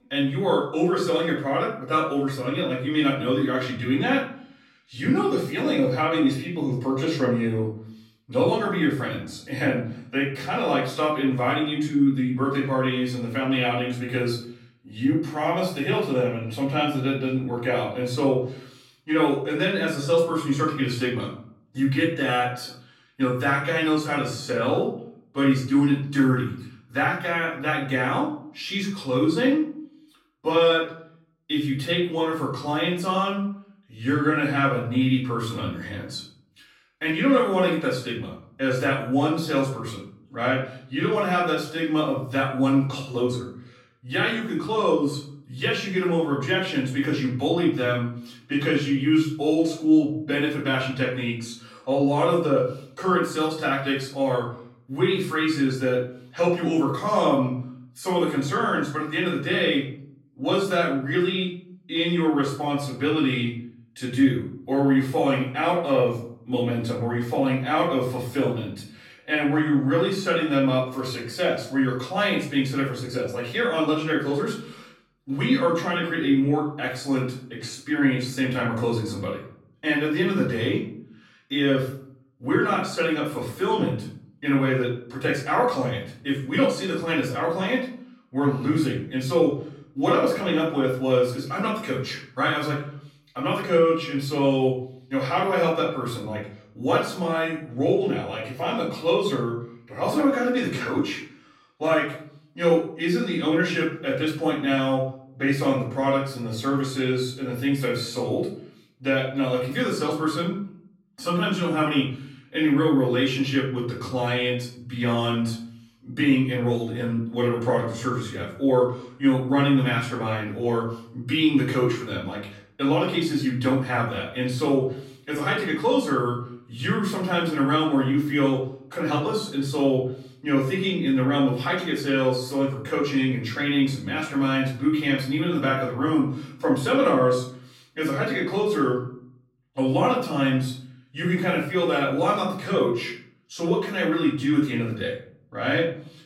and you are overselling your product without overselling it, like you may not know that you're actually doing that, you know the feeling of having these people who've purchased from you no longer be your friends. And they kind of like stop inviting you to the birthday parties and the family outings because you promised the hill to them. And sometimes it doesn't work out. And so, you know, and then as a salesperson, you start to get a stigma. You get that, you know, that guy knows how to sell, but he's doing it dirty. That guy, that gal, she's closing, but if you take one of her clients on, you're gonna have a needy person on your hands. And you don't ever wanna get that stigma as that one salesperson, right? You don't wanna have that stigma of that one closer. Yeah, you can close. Yes, you get them over objections because you bullied them, because you used old school benefit bashing techniques. A lot of the current sales tactics are witty phrases that, help you overcome some of the concerns but at the end of the day was that really in your responsibility to do or were you falling out of momentum were you falling out of fulfillment and were you really setting them up for success were your clients being set up for success like here on legendary closers we are trying to create a more excellent experience at the same time we're closing somebody and at the end of the day if we're not setting up fulfillment in a way that protects our client. If we don't see the client as our client, we're losing. And so, what I was coming up with was: is I'm not the coach, right? I was like, I'm not the coach. And so, you know, how do I help that person? Like, what's my role now? Like, if I'm the closer, do I also got to be the coach? Like, you know, isn't the ownership at this point now based on the products and the services and the things that I've sold? That you now, like, if you're the salesperson, sometimes you don't have any. Any real relationship with the client beyond being enrolled in whatever product or service you have, or you know, running the mastermind or being the coach for them. Like in a lot of cases, you don't have that. And so as a high-ticket closer, you're sometimes in a realm where you feel kind of helpless. And so, you know, thinking in the realm of high-ticket sales, selling for coaching and training, some masterminds, boot camps, and even in the back of the room from seminars, as a high-ticket closer, a lot of times. You can kind of feel that. Well, I'm not the coach, so what can I really do at the end of the day, right?